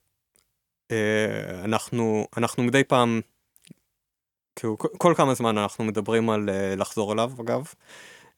ו- מדי פעם, כאילו, כל-, כל כמה זמן אנחנו מדברים על לחזור אליו, אגב.